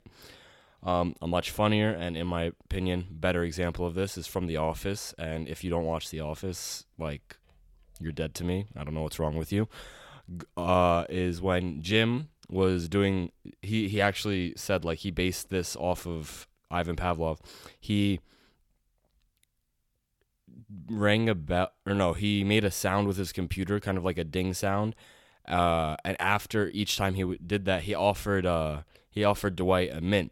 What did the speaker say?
um, a much funnier and in my opinion better example of this is from the office and if you don't watch the office like you're dead to me. I don't know what's wrong with you. Uh, is when Jim was doing, he he actually said like he based this off of Ivan Pavlov. He rang a bell or no? He made a sound with his computer, kind of like a ding sound. Uh, and after each time he w- did that, he offered uh, he offered Dwight a mint.